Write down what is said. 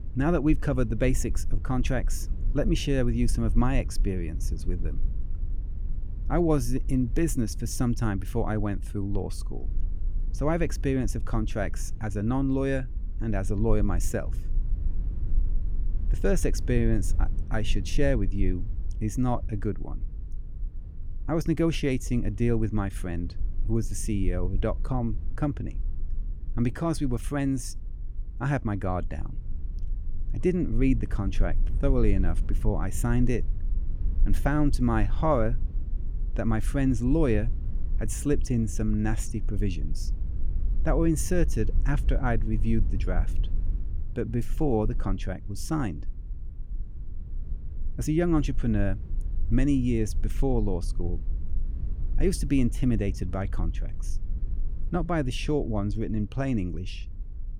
now that we've covered the basics of contracts, let me share with you some of my experiences with them. I was in business for some time before I went through law school, so I have experience of contracts as a non lawyer and as a lawyer myself. The first experience I, I should share with you is not a good one. I was negotiating a deal with my friend, who was the CEO of a dot com company, and because we were friends, I had my guard down. I didn't read the contract thoroughly enough before I signed it, and found to my horror that my friend's lawyer had slipped in some nasty provisions that were inserted after I'd reviewed the draft, but before the contract was signed. As a young entrepreneur, many years before law school, I used to be intimidated by contracts, not by the short ones written in plain English.